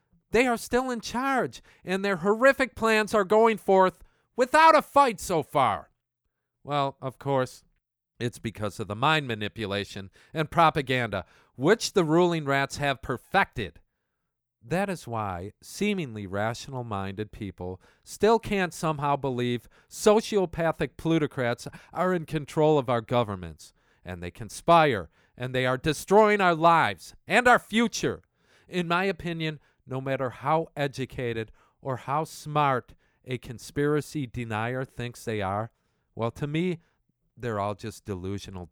they are still in charge and their horrific plans are going forth. Without a fight so far. Well, of course, it's because of the mind manipulation and propaganda which the ruling rats have perfected. That is why seemingly rational minded people still can't somehow believe sociopathic plutocrats are in control of our governments, and they conspire, and they are destroying our lives and our future. In my opinion, no matter how educated or how smart. A conspiracy denier thinks they are? Well, to me, they're all just delusional